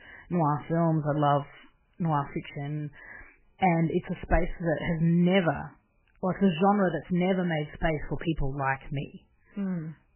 noir films. I love Noir fiction, and it's a space that has never, like, it's a genre that's never made space for people like me. Mm.